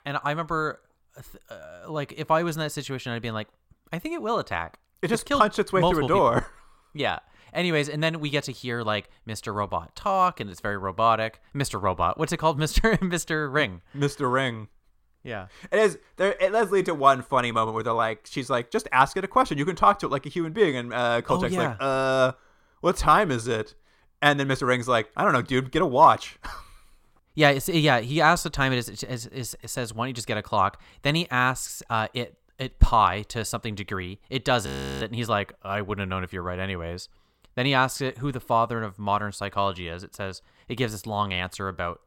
And I remember, th- uh, like, if I was in that situation, I'd be like, I think it will attack. It, it just punched its way through a door. People yeah anyways and then we get to hear like mr robot talk and it's very robotic mr robot what's it called mr mr ring mr ring yeah it is there it does lead to one funny moment where they're like she's like just ask it a question you can talk to it like a human being and uh, Kotex, oh, yeah. like, uh what time is it and then mr ring's like i don't know dude get a watch yeah it's, yeah he asks the time it is it, is, it says why don't you just get a clock then he asks uh it it pie to something degree it does it and he's like i wouldn't have known if you're right anyways then he asks it who the father of modern psychology is it says it gives this long answer about